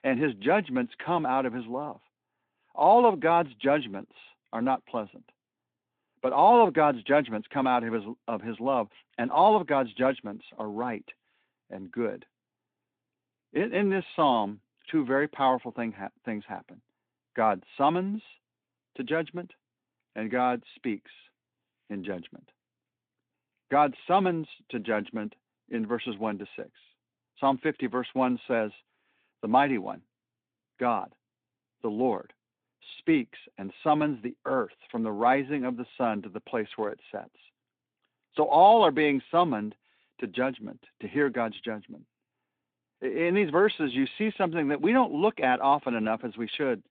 and His judgments come out of His love. All of God's judgments are not pleasant, but all of God's judgments come out of His, of his love, and all of God's judgments are right and good. In, in this psalm, two very powerful thing ha- things happen God summons to judgment, and God speaks. In judgment, God summons to judgment in verses 1 to 6. Psalm 50, verse 1 says, The mighty one, God, the Lord, speaks and summons the earth from the rising of the sun to the place where it sets. So all are being summoned to judgment, to hear God's judgment. In these verses, you see something that we don't look at often enough as we should